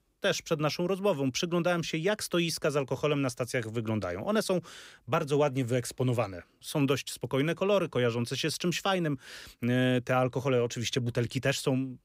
też przed naszą rozmową przyglądałem się jak stoiska z alkoholem na stacjach wyglądają. One są bardzo ładnie wyeksponowane. Są dość spokojne kolory, kojarzące się z czymś fajnym. Te alkohole, oczywiście butelki też są,